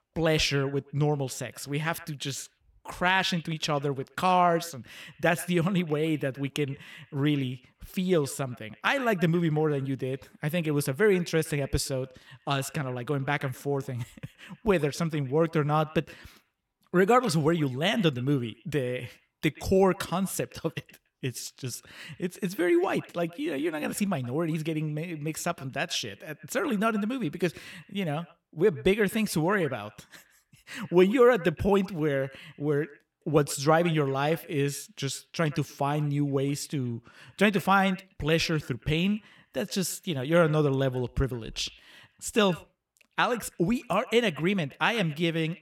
pleasure with normal sex. We have to just crash into each other with cars, and that's the only way that we can really feel something. I like the movie more than you did. I think it was a very interesting episode. Us uh, kind of like going back and forth and whether something worked or not, but. Regardless of where you land on the movie, the the core concept of it it's just it's it's very white. Like you, know, you're not gonna see minorities getting mixed up on that shit. Uh, certainly not in the movie because you know we have bigger things to worry about. when you're at the point where where what's driving your life is just trying to find new ways to trying to find pleasure through pain, that's just you know you're another level of privilege. Still, Alex, we are in agreement. I am giving.